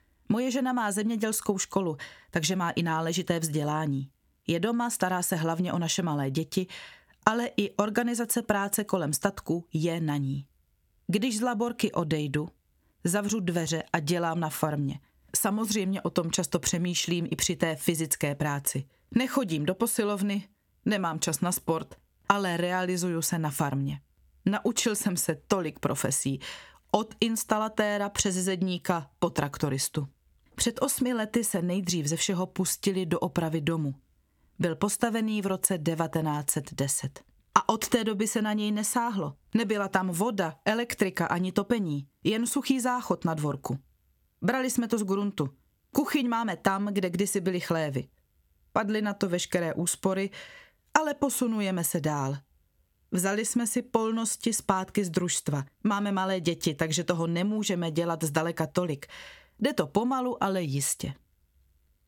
Moje žena má zemědělskou školu, takže má i náležité vzdělání. Je doma, stará se hlavně o naše malé děti, ale i organizace práce kolem statku je na ní. Když z laborky odejdu, Zavřu dveře a dělám na farmě. Samozřejmě o tom často přemýšlím i při té fyzické práci. Nechodím do posilovny, nemám čas na sport, ale realizuju se na farmě. Naučil jsem se tolik profesí. Od instalatéra přes zedníka po traktoristu. Před osmi lety se nejdřív ze všeho pustili do opravy domu. Byl postavený v roce 1910. A od té doby se na něj nesáhlo. Nebyla tam voda, elektrika ani topení. Jen suchý záchod na dvorku. Brali jsme to z gruntu. Kuchyň máme tam, kde kdysi byly chlévy. Padly na to veškeré úspory, ale posunujeme se dál. Vzali jsme si polnosti zpátky z družstva. Máme malé děti, takže toho nemůžeme dělat zdaleka tolik. Jde to pomalu, ale jistě.